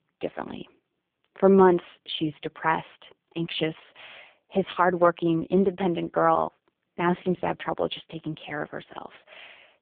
differently. For months, she's depressed, anxious his hard-working independent girl now seems to have trouble just taking care of herself.